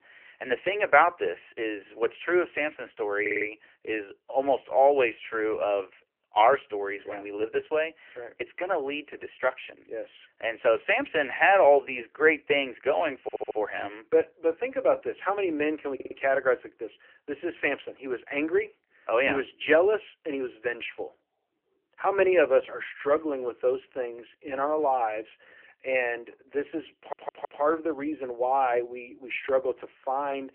and the thing about this is what's true of Samson's story is almost always true of our stories yeah. when we live this way right. it's going to lead to destruction yes and so samson had all these great things going for him but but think about this how many men can we categorize like this this is samson he was angry oh yeah he was jealous and he was vengeful how many of us are struggling with those things in our lives and this is part of the reason why we we struggle to find